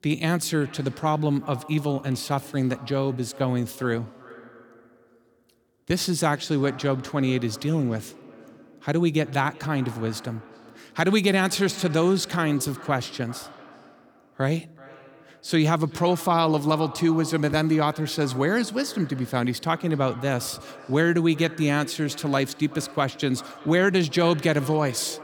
the answer to the problem of evil and suffering that Job is going through? This is actually what Job 28 is dealing with. How do we get that kind of wisdom? How do we get answers to those kinds of questions? Right? So you have a profile of level two wisdom, and then the author says, Where is wisdom to be found? He's talking about this. Where do we get the answers to life's deepest questions? Where does Job get a voice?